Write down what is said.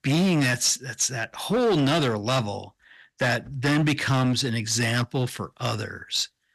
being that's that's that whole nother level that then becomes an example for others.